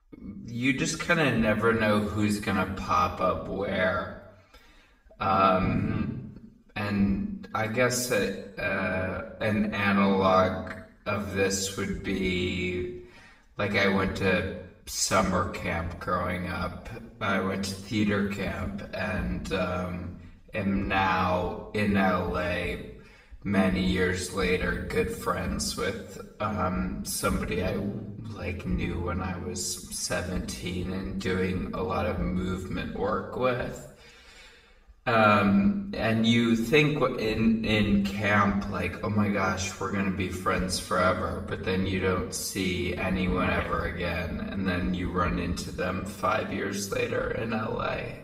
you just kind of never know who's going to pop up where. Um, mm-hmm. And I guess a, uh, an analog of this would be like i went to summer camp growing up i went to theater camp and um, am now in la many years later good friends with um, somebody i mm-hmm. like knew when i was 17 and doing a lot of movement work with um, and you think in, in camp like oh my gosh we're going to be friends forever but then you don't see anyone right. ever again and then you run into them five years later in la